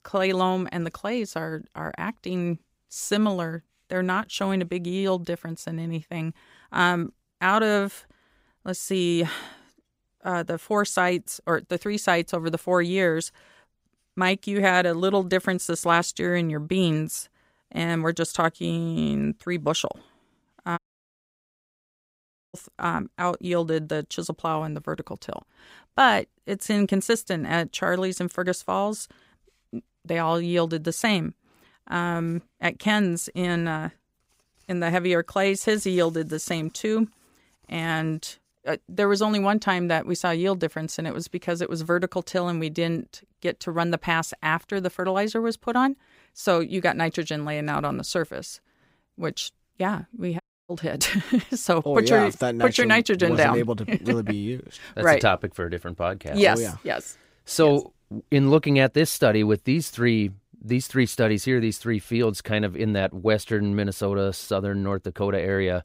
clay loam, and the clays are are acting similar. They're not showing a big yield difference in anything. Um, out of let's see, uh, the four sites or the three sites over the four years. Mike, you had a little difference this last year in your beans and we're just talking three bushel. Um, both um out yielded the chisel plow and the vertical till. But it's inconsistent. At Charlie's and Fergus Falls, they all yielded the same. Um, at Ken's in uh, in the heavier clays, his yielded the same too. And uh, there was only one time that we saw a yield difference and it was because it was vertical till and we didn't get to run the pass after the fertilizer was put on so you got nitrogen laying out on the surface which yeah we had yield hit so oh, put, yeah. your, if that put nitro your nitrogen wasn't down able to really be used that's right. a topic for a different podcast yes oh, yeah. yes so yes. in looking at this study with these three these three studies here these three fields kind of in that western minnesota southern north dakota area